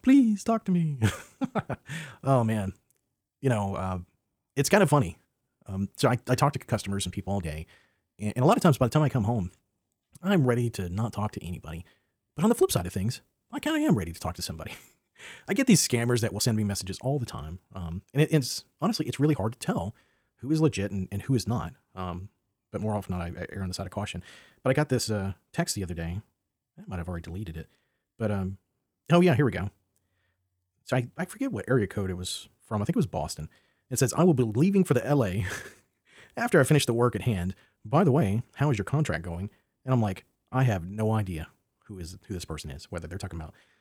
Please talk to me. oh, man. You know, uh, it's kind of funny. Um, so I, I talk to customers and people all day. And a lot of times, by the time I come home, I'm ready to not talk to anybody. But on the flip side of things, I kind of am ready to talk to somebody. I get these scammers that will send me messages all the time. Um, and, it, and it's honestly, it's really hard to tell who is legit and, and who is not. Um, but more often than not, I, I err on the side of caution. But I got this uh, text the other day. I might have already deleted it. But um, oh, yeah, here we go. So I, I forget what area code it was from. I think it was Boston. It says I will be leaving for the LA after I finish the work at hand. By the way, how is your contract going? And I'm like, I have no idea who is who this person is, whether they're talking about